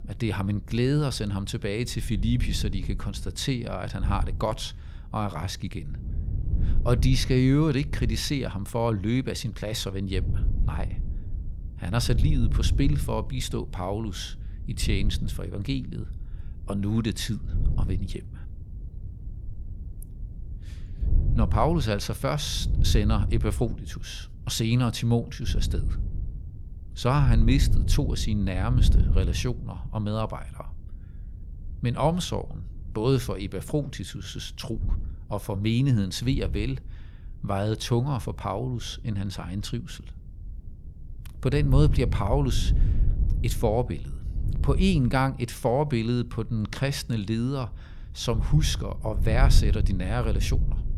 at det har en glæde at sende ham tilbage til Filippi så de kan konstatere at han har det godt og er rask igen. Og de skal i øvrigt ikke kritisere ham for at løbe af sin plads og vende hjem. Nej. Han har sat livet på spil for at bistå Paulus i tjenesten for evangeliet og nu er det tid at vende hjem. Når Paulus altså først sender Epafroditus og senere Timotius af sted. Så har han mistet to af sine nærmeste relationer og medarbejdere. Men omsorgen, både for Ebafrotisus' tro og for menighedens ved og vel, vejede tungere for Paulus end hans egen trivsel. På den måde bliver Paulus et forbillede. På en gang et forbillede på den kristne leder, som husker og værdsætter de nære relationer